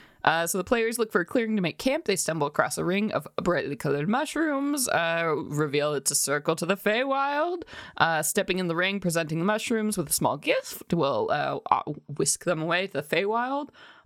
so the players look for a clearing to make camp. They stumble across a ring of brightly colored mushrooms. Uh, reveal it's a circle to the Feywild. Uh, stepping in the ring, presenting the mushrooms with a small gift will uh, whisk them away to the Feywild.